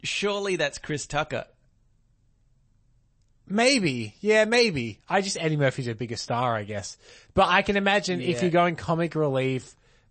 surely that's chris tucker Maybe. Yeah, maybe. I just, Eddie Murphy's a bigger star, I guess. But I can imagine yeah. if you're going comic relief,